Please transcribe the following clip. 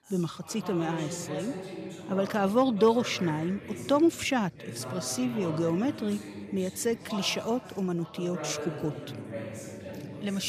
במחצית המאה ה-20, אבל כעבור דור או שניים, אותו מופשט, אקספרסיבי או גיאומטרי מייצג קלישאות אומנותיות שחוקות.